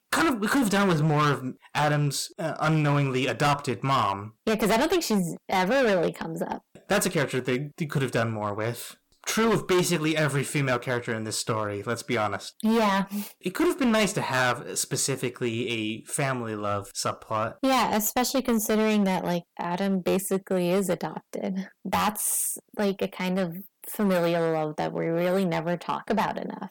Kind of, we could have done with more of Adam's uh, unknowingly adopted mom. Yeah, because I don't think she's ever really comes up. That's a character that they, they could have done more with. True of basically every female character in this story, let's be honest. Yeah. It could have been nice to have specifically a family love subplot. Yeah, especially considering that, like, Adam basically is adopted. That's, like, a kind of familial love that we really never talk about